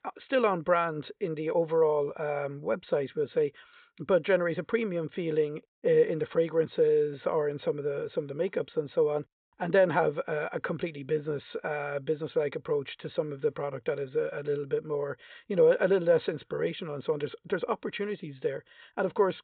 still on brand in the overall um, website, we'll say, but generate a premium feeling in the fragrances or in some of the some of the makeups and so on. And then have a completely business, uh, like approach to some of the product that is a, a little bit more, you know, a, a little less inspirational. And so on. there's there's opportunities there. And of course,